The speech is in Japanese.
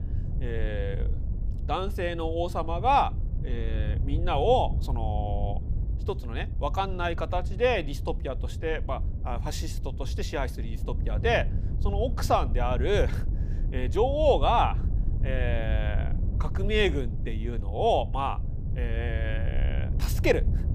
、えー、男性の王様が、えー、みんなをその一つのね分かんない形でディストピアとして、まあ、ファシストとして支配するディストピアでその奥さんである、えー、女王が、えー、革命軍っていうのをまあ、えー、助ける